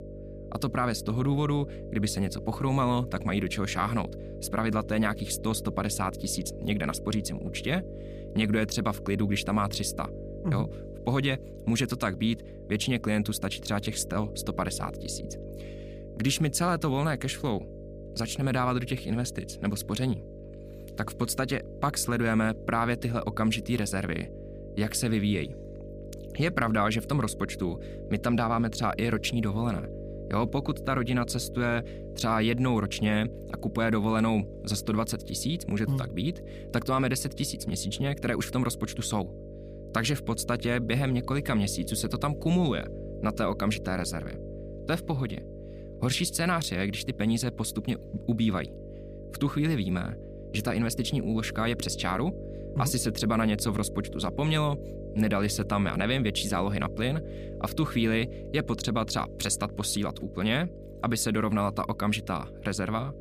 A to právě z toho důvodu, kdyby se něco pochroumalo, tak mají do čeho šáhnout. Z pravidla to je nějakých 100-150 tisíc někde na spořícím účtě, někdo je třeba v klidu, když tam má 300. Mhm. Jo? V pohodě může to tak být. Většině klientů stačí třeba těch 100-150 tisíc. Když mi celé to volné cashflow, Začneme dávat do těch investic nebo spoření. Tak v podstatě pak sledujeme právě tyhle okamžitý rezervy, jak se vyvíjejí. Je pravda, že v tom rozpočtu my tam dáváme třeba i roční dovolené. Jo, pokud ta rodina cestuje třeba jednou ročně a kupuje dovolenou za 120 tisíc, může to hmm. tak být, tak to máme 10 tisíc měsíčně, které už v tom rozpočtu jsou. Takže v podstatě během několika měsíců se to tam kumuluje na té okamžité rezervě. To je v pohodě. Horší scénář je, když ty peníze postupně ubývají. V tu chvíli víme, že ta investiční úložka je přes čáru, mm-hmm. asi se třeba na něco v rozpočtu zapomnělo, nedali se tam, já nevím, větší zálohy na plyn, a v tu chvíli je potřeba třeba přestat posílat úplně, aby se dorovnala ta okamžitá rezerva,